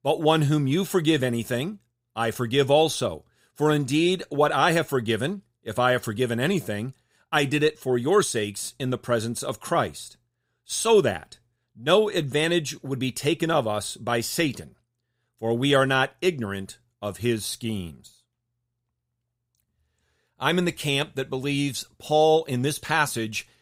But one whom you forgive anything, I forgive also. For indeed, what I have forgiven, if I have forgiven anything, I did it for your sakes in the presence of Christ. So that no advantage would be taken of us by Satan, for we are not ignorant of his schemes. I'm in the camp that believes Paul in this passage